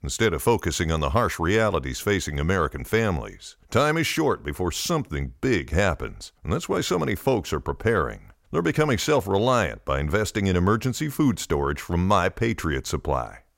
instead of focusing on the harsh realities facing American families. Time is short before something big happens, and that's why so many folks are preparing. They're becoming self reliant by investing in emergency food storage from My Patriot Supply.